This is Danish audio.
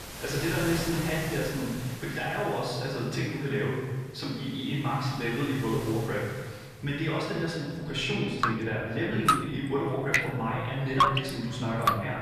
Altså det der med sådan have de der sådan fordi der er jo også altså ting du kan lave som i, i max level i World of Warcraft. Men det er også den der sådan progressionsting det der. Leveling i World of Warcraft for mig er netop det som du snakker om her.